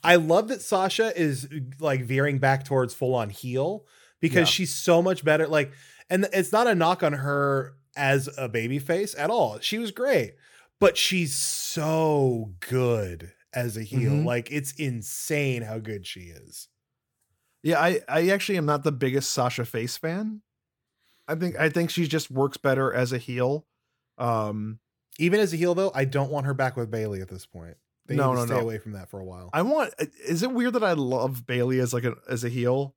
I love that Sasha is like veering back towards full on heel because yeah. she's so much better. Like, and it's not a knock on her as a babyface at all. She was great, but she's so good as a heel. Mm-hmm. Like, it's insane how good she is. Yeah, I I actually am not the biggest Sasha face fan. I think I think she just works better as a heel. um Even as a heel though, I don't want her back with Bailey at this point. They no, no, no. Stay no. away from that for a while. I want. Is it weird that I love Bailey as like a as a heel?